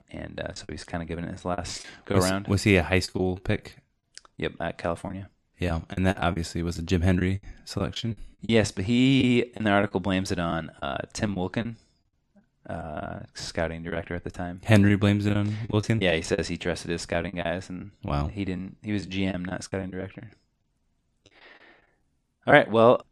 and uh, so he's kind of given it his last go around. Was, was he a high school pick? Yep, at California. Yeah, and that obviously was a Jim Henry selection. Yes, but he in the article blames it on uh, Tim Wilkin, uh, scouting director at the time. Henry blames it on Wilkin. Yeah, he says he trusted his scouting guys, and wow, he didn't. He was GM, not scouting director. All right, well,